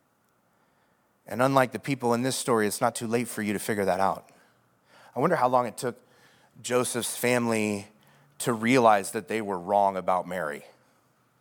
And unlike the people in this story, it's not too late for you to figure that out. I wonder how long it took Joseph's family to realize that they were wrong about Mary.